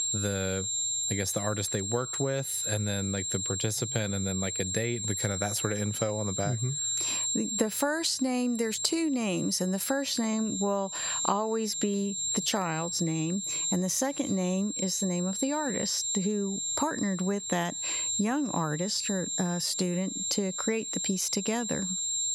the i guess the artist they worked with and then like the participant and then like a date the kind of that sort of info on the back mm-hmm. the first name there's two names and the first name will always be the child's name and the second name is the name of the artist who partnered with that Young artist or a uh, student to create the piece together.